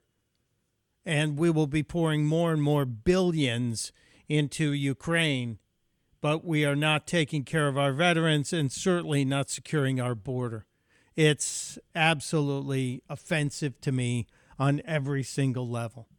and we will be pouring more and more billions into ukraine but we are not taking care of our veterans and certainly not securing our border it's absolutely offensive to me on every single level